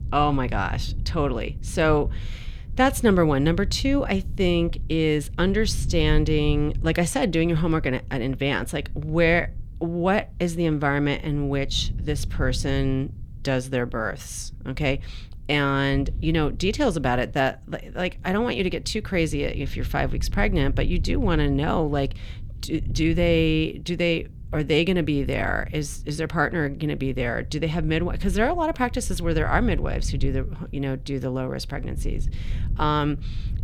Oh my gosh. Totally. So that's number one number two i think is understanding like i said doing your homework in, in advance like where what is the environment in which this person does their births okay and you know details about it that like i don't want you to get too crazy if you're five weeks pregnant but you do want to know like do, do they do they are they going to be there? Is is their partner going to be there? Do they have midwives? Because there are a lot of practices where there are midwives who do the, you know, do the low risk pregnancies. Um,